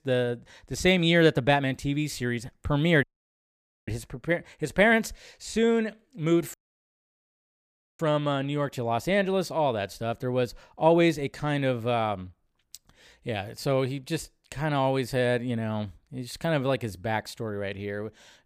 the the same year that the Batman TV series premiered. His his parents soon moved from uh, New York to Los Angeles, all that stuff. There was always a kind of. Um, yeah, so he just kind of always had, you know, he's just kind of like his backstory right here.